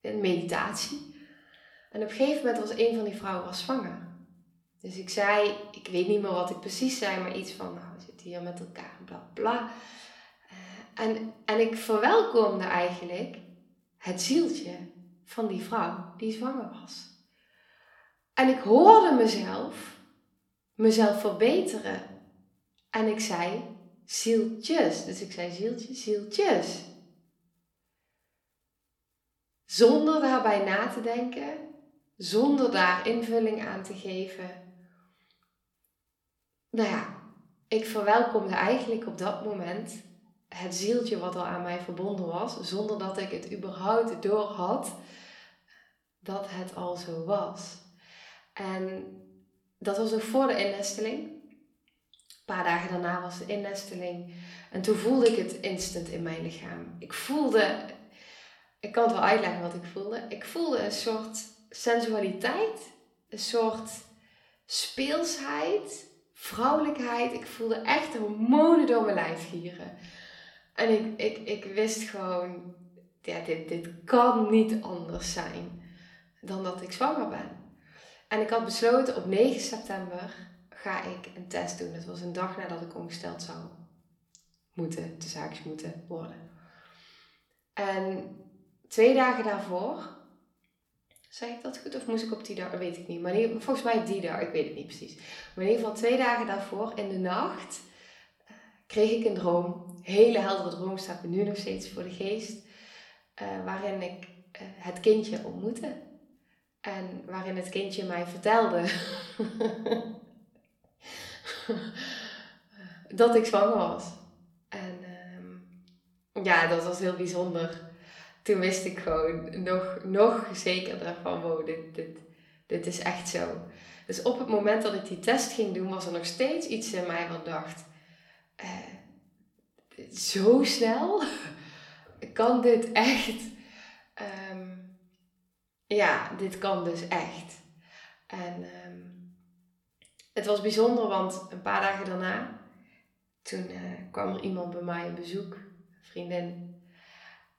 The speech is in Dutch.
in meditatie. En op een gegeven moment was een van die vrouwen was zwanger. Dus ik zei, ik weet niet meer wat ik precies zei, maar iets van, nou, we zitten hier met elkaar en bla bla. En, en ik verwelkomde eigenlijk het zieltje van die vrouw die zwanger was. En ik hoorde mezelf mezelf verbeteren. En ik zei, zieltjes. Dus ik zei, zieltjes, zieltjes. Zonder daarbij na te denken. Zonder daar invulling aan te geven. Nou ja, ik verwelkomde eigenlijk op dat moment... het zieltje wat al aan mij verbonden was. Zonder dat ik het überhaupt door had... dat het al zo was. En dat was nog voor de innesteling. Een paar dagen daarna was de innesteling. En toen voelde ik het instant in mijn lichaam. Ik voelde... Ik kan het wel uitleggen wat ik voelde. Ik voelde een soort sensualiteit, een soort speelsheid, vrouwelijkheid. Ik voelde echt de hormonen door mijn lijf gieren. En ik, ik, ik wist gewoon: ja, dit, dit kan niet anders zijn dan dat ik zwanger ben. En ik had besloten: op 9 september ga ik een test doen. Dat was een dag nadat ik ongesteld zou moeten, te zaakjes moeten worden. En. Twee dagen daarvoor, zeg ik dat goed of moest ik op die dag? Weet ik niet. Maar geval, volgens mij op die dag, ik weet het niet precies. Maar in ieder geval twee dagen daarvoor in de nacht, kreeg ik een droom. Hele heldere droom, staat me nu nog steeds voor de geest. Uh, waarin ik uh, het kindje ontmoette. En waarin het kindje mij vertelde dat ik zwanger was. En uh, ja, dat was heel bijzonder. Toen wist ik gewoon nog, nog zekerder van, wauw, dit, dit, dit is echt zo. Dus op het moment dat ik die test ging doen, was er nog steeds iets in mij wat dacht: uh, zo snel kan dit echt. Um, ja, dit kan dus echt. En um, het was bijzonder, want een paar dagen daarna, toen uh, kwam er iemand bij mij op bezoek, een vriendin.